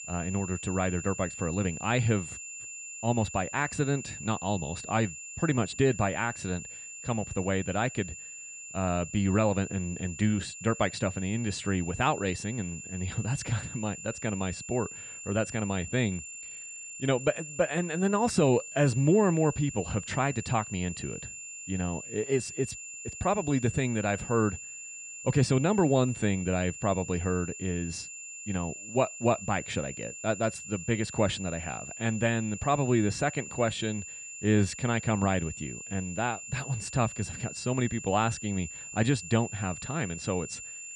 in order to ride their dirt bikes for a living i have almost by accident not almost i pretty much did by accident come up with a way that i could. Uh, be relevant and, and do dirt bike stuff in the industry without racing and and you know, that's kind of my that's kind of my sport or that's kind of my thing, you know. But but and, and then also as more and more people have tried to talk me into it, you know, it's it's it's probably the thing that I've heard. Okay, so number one thing that I've probably heard is, you know, what what bike should I get? That, that's the biggest question that I have, and then the, probably the second question is can I come ride with you and that that one's tough cuz I've got so many people asking me I just don't have time and so it's